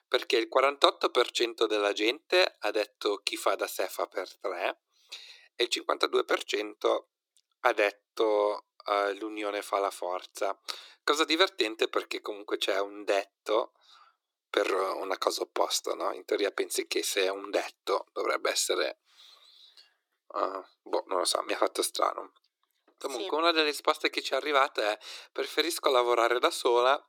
perché il 48% della gente ha detto chi fa da sé fa per tre, e il 52% ha detto eh, l'unione fa la forza. Cosa divertente perché comunque c'è un detto per una cosa opposta, no? In teoria pensi che se è un detto dovrebbe essere... Uh, boh, non lo so, mi ha fatto strano. Comunque, sì. una delle risposte che ci è arrivata è preferisco lavorare da sola.